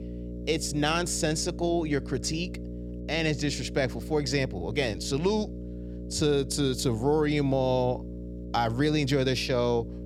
it's nonsensical your critique and it's disrespectful. For example, again, salute to to, to Rory and all. I really enjoy this show.